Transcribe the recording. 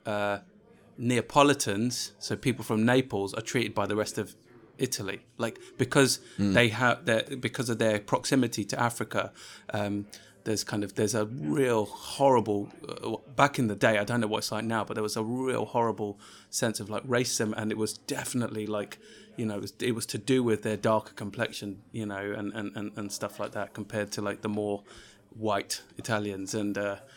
uh, Neapolitans, so people from Naples, are treated by the rest of Italy, like because mm. they have their because of their proximity to Africa. Um, there's kind of there's a real horrible uh, back in the day i don't know what it's like now but there was a real horrible sense of like racism and it was definitely like you know it was, it was to do with their darker complexion you know and and, and and stuff like that compared to like the more white italians and uh,